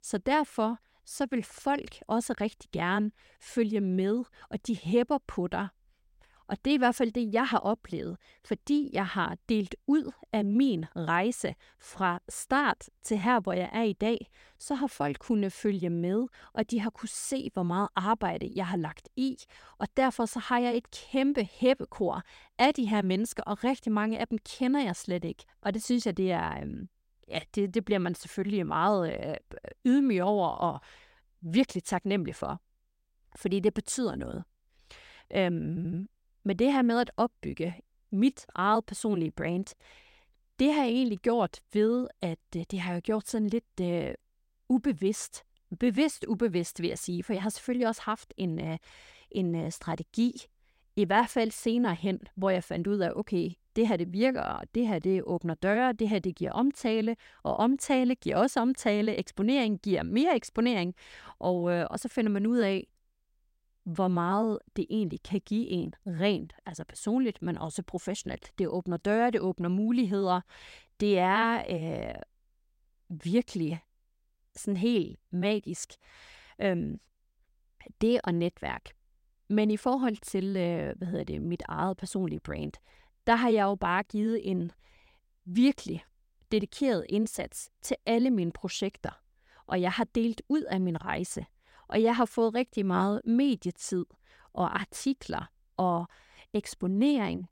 Så derfor, så vil folk også rigtig gerne følge med, og de hæpper på dig, og det er i hvert fald det, jeg har oplevet. Fordi jeg har delt ud af min rejse fra start til her, hvor jeg er i dag, så har folk kunnet følge med, og de har kun se, hvor meget arbejde jeg har lagt i. Og derfor så har jeg et kæmpe hæppekor af de her mennesker, og rigtig mange af dem kender jeg slet ikke. Og det synes jeg, det er. Øh, ja, det, det bliver man selvfølgelig meget øh, ydmyg over, og virkelig taknemmelig for. Fordi det betyder noget. Øh, men det her med at opbygge mit eget personlige brand, det har jeg egentlig gjort ved, at det har jeg gjort sådan lidt øh, ubevidst. Bevidst ubevidst, vil jeg sige. For jeg har selvfølgelig også haft en, øh, en øh, strategi, i hvert fald senere hen, hvor jeg fandt ud af, okay, det her det virker, og det her det åbner døre, det her det giver omtale, og omtale giver også omtale, eksponering giver mere eksponering, og, øh, og så finder man ud af, hvor meget det egentlig kan give en rent, altså personligt, men også professionelt. Det åbner døre, det åbner muligheder. Det er øh, virkelig sådan helt magisk øh, det og netværk. Men i forhold til øh, hvad hedder det, mit eget personlige brand, der har jeg jo bare givet en virkelig dedikeret indsats til alle mine projekter, og jeg har delt ud af min rejse. Og jeg har fået rigtig meget medietid og artikler og eksponering